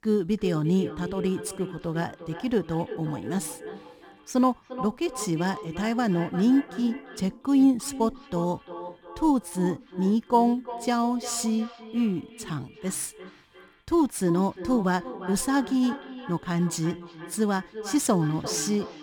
クビデオにたどり着くことができると思います。そのロケ地は台湾の人気チェックインスポット、トーズミコンジョウシユウチャンです。トーズのトゥはウサギの漢字、ツは子孫の子